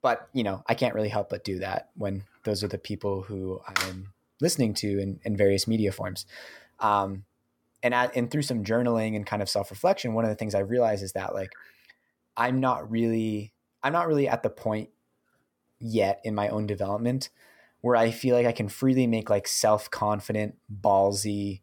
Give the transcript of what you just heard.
but you know i can't really help but do that when those are the people who i'm listening to in, in various media forms um, and at, and through some journaling and kind of self-reflection one of the things i realized is that like i'm not really i'm not really at the point yet in my own development where i feel like i can freely make like self-confident ballsy